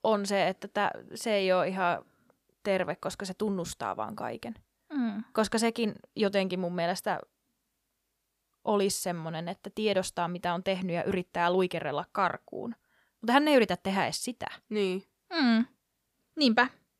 on se, että se ei ole ihan... Terve, koska se tunnustaa vaan kaiken. Mm. Koska sekin jotenkin mun mielestä olisi semmoinen, että tiedostaa mitä on tehnyt ja yrittää luikerella karkuun. Mutta hän ei yritä tehdä edes sitä. Niin. Mm. Niinpä.